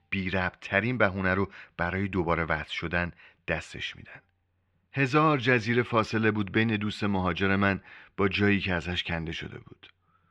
بی رب ترین به هونه رو برای دوباره وحث شدن دستش میدن. هزار جزیره فاصله بود بین دوست مهاجر من با جایی که ازش کنده شده بود.